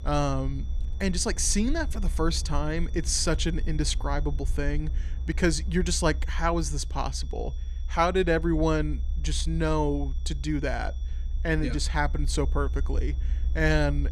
and just like seeing that for the first time it's such an indescribable thing because you're just like how is this possible how did everyone just know to do that and it yeah. just happened so perfectly and